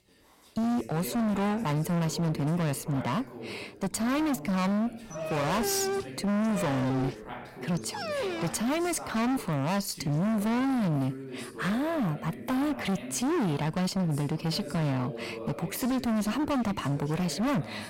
이 어순으로 완성 하시면 되는 거였습니다. The time has come for us to move on. 그렇죠. The time has come for us to move on. 아, 맞다. 그랬지. 라고 하시는 분들도 계실 거예요. 네, 복습을 통해서 한번더 반복을 하시면,